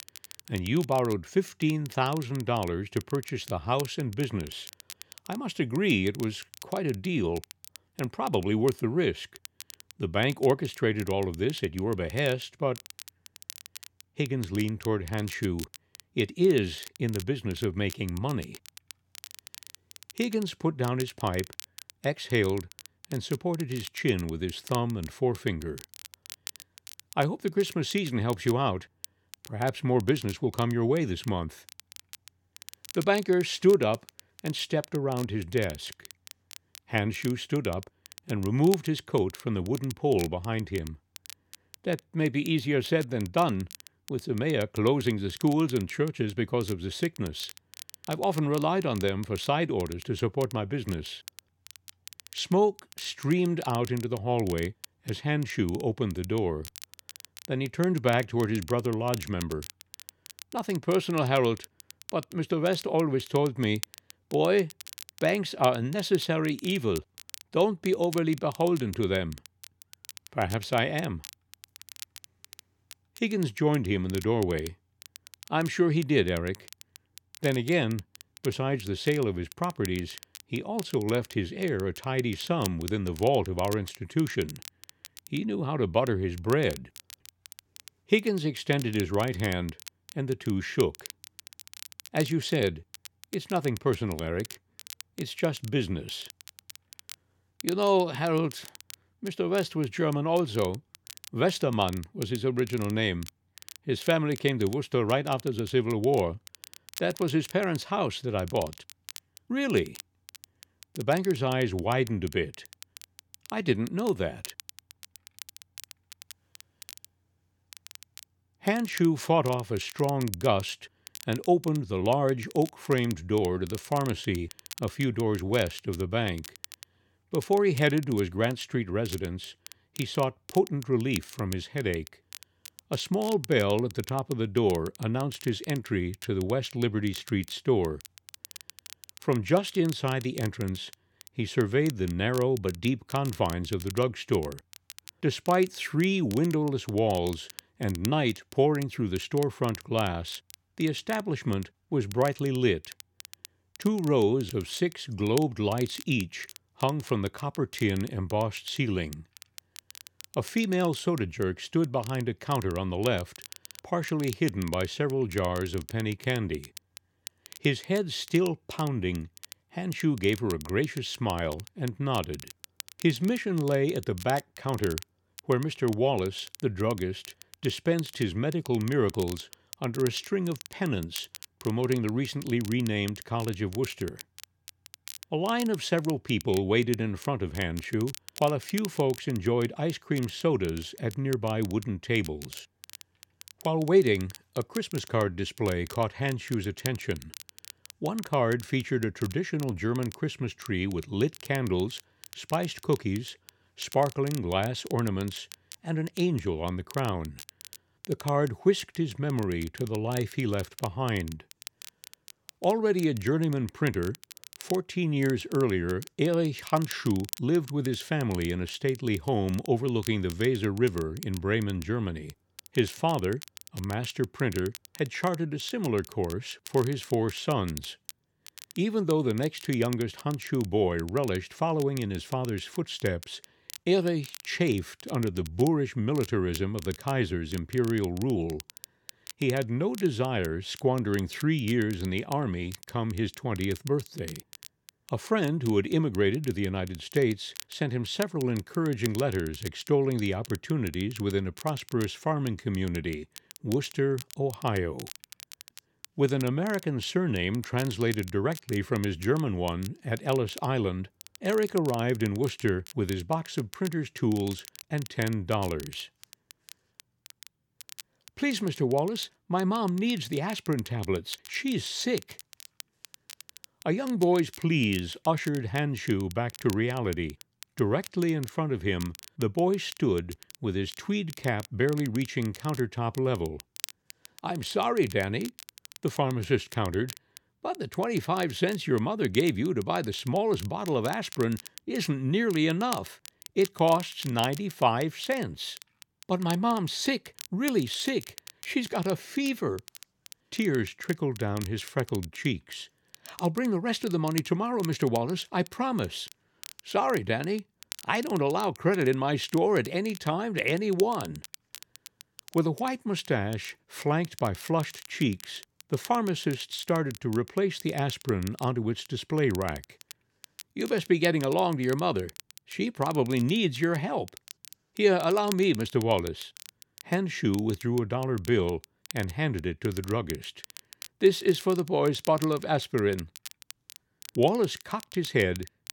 and you borrowed fifteen thousand dollars to purchase the house and business. I must agree it was quite a deal, and probably worth the risk. The bank orchestrated all of this at your behest, but. Higgins leaned toward Hanshu. It is in the business of making money. Higgins put down his pipe, exhaled, and supported his chin with his thumb and forefinger. I hope the Christmas season helps you out. Perhaps more business will come your way this month. The banker stood up and stepped around his desk. Hanshu stood up. And removed his coat from the wooden pole behind him. That may be easier said than done, with the mayor closing the schools and churches because of the sickness. I've often relied on them for side orders to support my business. Smoke streamed out into the hallway as Hanshu opened the door. Then he turned back toward his brother lodge member. Nothing personal, Harold, but Mr. West always told me, Boy, banks are a necessary evil. Don't be overly beholden to them. Perhaps I am. Higgins joined him in the doorway. I'm sure he did, Eric. Then again, besides the sale of his properties, he also left his heir a tidy sum within the vault of our institution. He knew how to butter his bread. Higgins extended his right hand, and the two shook. As you said, it's nothing personal, Eric, it's just business. You know, Harold, Mr. West was German also. Westermann was his original name. His family came to Worcester right after the Civil War. That was his parents' house that I bought. Really? The banker's eyes widened a bit. I didn't know that. Hanshu fought off a strong gust and opened the large oak framed door to the pharmacy a few doors west of the bank. Before he headed to his Grant Street residence, he sought potent relief from his headache. A small bell at the top of the door announced his entry to the West Liberty Street store. From just inside the entrance, he surveyed the narrow but deep confines of the drugstore. Despite three windowless walls and night pouring through the storefront glass, the establishment was brightly lit. Two rows of six globed lights each, hung from the copper tin embossed ceiling a female soda jerk stood behind a counter on the left partially hidden by several jars of penny candy. his head still pounding hanshu gave her a gracious smile and nodded his mission lay at the back counter where mr wallace the druggist dispensed his medical miracles under a string of pennants promoting the recently renamed college of worcester. A line of several people waited in front of Hanshu, while a few folks enjoyed ice cream sodas at nearby wooden tables. While waiting, a Christmas card display caught Hanshu's attention. One card featured a traditional German Christmas tree with lit candles, spiced cookies, sparkling glass ornaments, and an angel on the crown. The card whisked his memory to the life he left behind. Already a journeyman printer, Fourteen years earlier, Erich Hanschu lived with his family in a stately home overlooking the Weser River in Bremen, Germany. His father, a master printer, had charted a similar course for his four sons. Even though the next to youngest Hanschu boy relished following in his father's footsteps, Erich chafed under the boorish militarism of the Kaiser's imperial rule. He had no desire squandering three years in the army come his twentieth birthday. A friend who had immigrated to the United States sent him several encouraging letters extolling the opportunities within a prosperous farming community, Worcester, Ohio. With an American surname translated directly from his German one at Ellis Island, Eric arrived in Worcester with his box of printer's tools and ten dollars. Please, Mr. Wallace, my mom needs the aspirin tablets. She's sick. A young boy's pleas ushered Hanshu back to reality. Directly in front of him, the boy stood with his tweed cap barely reaching countertop level. I'm sorry, Danny, the pharmacist countered, but the twenty five cents your mother gave you to buy the smallest bottle of aspirin isn't nearly enough. It costs ninety five cents. But my mom's sick. Really sick. She's got a fever. Tears trickled down his freckled cheeks. I'll bring the rest of the money tomorrow, Mr. Wallace, I promise. Sorry, Danny. I don't allow credit in my store at any time to any one. With a white moustache, flanked by flushed cheeks, the pharmacist started to replace the aspirin onto its display rack. You best be getting along to your mother. She probably needs your help. Here, allow me, Mr. Wallace. Hanshu withdrew a dollar bill and handed it to the druggist. This is for the boy's bottle of aspirin. Wallace cocked his head